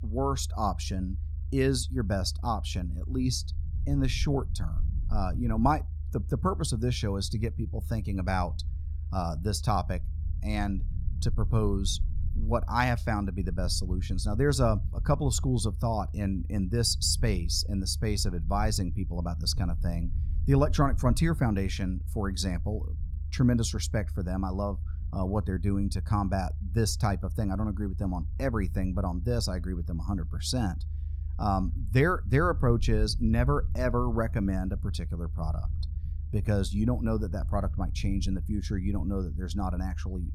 worst option is your best option, at least. In the short term, uh, you know, my the, the purpose of this show is to get people thinking about uh, this topic and to propose what I have found to be the best solutions. Now, there's a, a couple of schools of thought in in this space, in the space of advising people about this kind of thing. The Electronic Frontier Foundation, for example, tremendous respect for them. I love uh, what they're doing to combat this type of thing. I don't agree with them on everything, but on this, I agree with them 100%. Um, their their approach is never ever recommend a particular product because you don't know that that product might change in the future. You don't know that there's not an actually